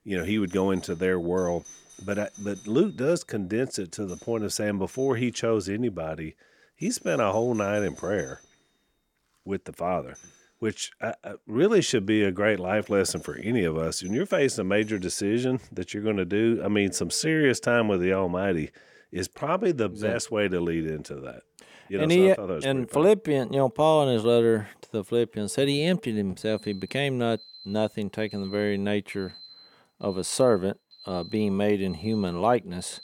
you know he would go into their world. But but Luke does condense it to the point of saying before he chose anybody, he spent a whole night in prayer with the Father, which uh, really should be a great life lesson for any of us. When you're facing a major decision that you're going to do, I mean, some serious time with the Almighty is probably the exactly. best way to lead into that. You know, and so and Philippians, you know, Paul in his letter to the Philippians said he emptied himself, he became not nothing, taking the very nature of a servant, uh, being made in human likeness.